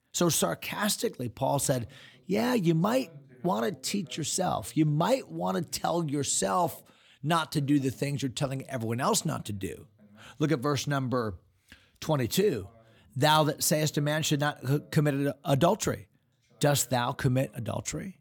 So sarcastically, Paul said, Yeah, you might want to teach yourself. You might want to tell yourself not to do the things you're telling everyone else not to do. Look at verse number 22. Thou that sayest a man should not commit adultery, dost thou commit adultery?